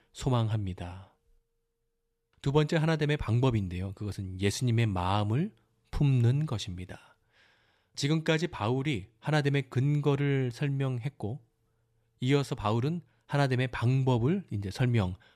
소망합니다. 두 번째 하나님의 방법인데요. 그것은 예수님의 마음을 품는 것입니다. 지금까지 바울이 하나님의 근거를 설명했고 이어서 바울은 하나됨의 방법을 이제